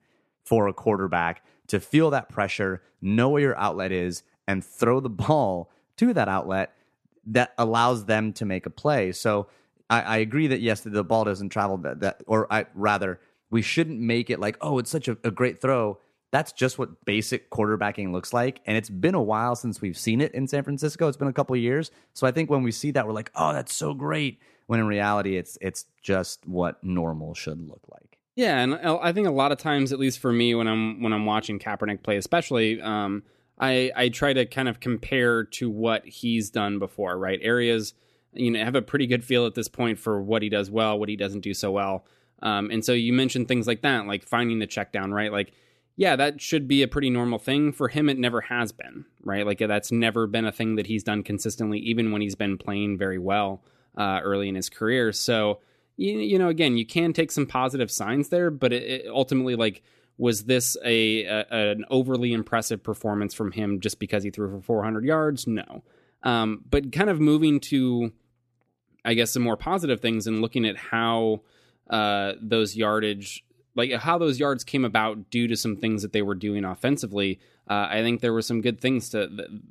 for a quarterback to feel that pressure, know where your outlet is, and throw the ball to that outlet that allows them to make a play. So I, I agree that yes, the ball doesn't travel that, that or I rather, we shouldn't make it like, oh, it's such a, a great throw that's just what basic quarterbacking looks like. And it's been a while since we've seen it in San Francisco. It's been a couple of years. So I think when we see that, we're like, Oh, that's so great. When in reality, it's, it's just what normal should look like. Yeah. And I think a lot of times, at least for me, when I'm, when I'm watching Kaepernick play, especially, um, I, I try to kind of compare to what he's done before, right? Areas, you know, have a pretty good feel at this point for what he does well, what he doesn't do so well. Um, and so you mentioned things like that, like finding the check down, right? Like, yeah, that should be a pretty normal thing for him. It never has been right, like that's never been a thing that he's done consistently, even when he's been playing very well, uh, early in his career. So, you, you know, again, you can take some positive signs there, but it, it ultimately, like, was this a, a an overly impressive performance from him just because he threw for 400 yards? No, um, but kind of moving to, I guess, some more positive things and looking at how uh, those yardage. Like how those yards came about due to some things that they were doing offensively, uh, I think there were some good things to th-